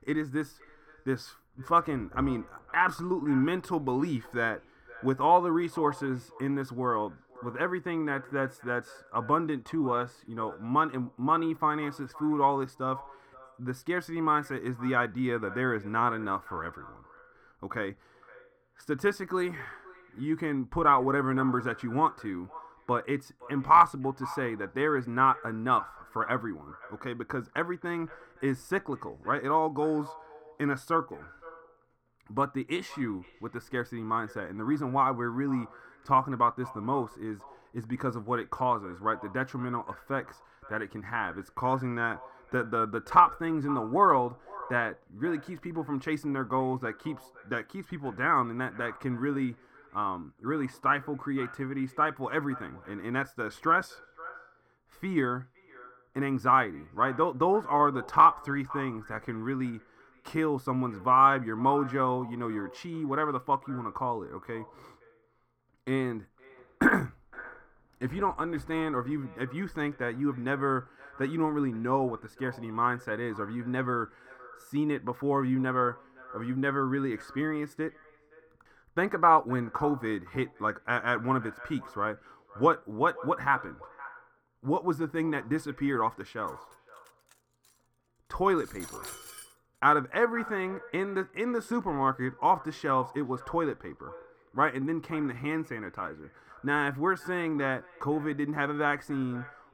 It is this this. Fucking, I mean, absolutely mental belief that with all the resources in this world, with everything that, that's, that's abundant to us, you know, mon- money, finances, food, all this stuff, the scarcity mindset is the idea that there is not enough for everyone. Okay. Statistically, you can put out whatever numbers that you want to, but it's impossible to say that there is not enough for everyone. Okay. Because everything is cyclical, right? It all goes in a circle but the issue with the scarcity mindset and the reason why we're really talking about this the most is, is because of what it causes right the detrimental effects that it can have it's causing that the, the the top things in the world that really keeps people from chasing their goals that keeps that keeps people down and that that can really um, really stifle creativity stifle everything and, and that's the stress fear and anxiety right those those are the top three things that can really kill someone's vibe your mojo you know your chi whatever the fuck you want to call it okay and if you don't understand or if you if you think that you have never that you don't really know what the scarcity mindset is or you've never seen it before you never or you've never really experienced it think about when covid hit like at, at one of its peaks right what what what happened what was the thing that disappeared off the shelves toilet paper out of everything in the in the supermarket off the shelves it was toilet paper. Right? And then came the hand sanitizer. Now, if we're saying that COVID didn't have a vaccine